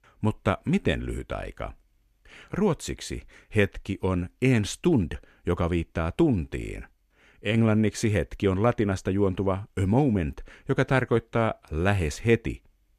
Mutta miten lyhyt aika? Ruotsiksi hetki on en stund, joka viittaa tuntiin. Englanniksi hetki on latinasta juontuva a moment, joka tarkoittaa lähes heti.